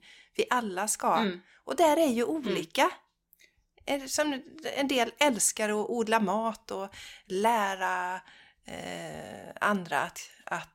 vi alla ska mm. Och där är ju olika. En del älskar att odla mat och lära eh, andra att,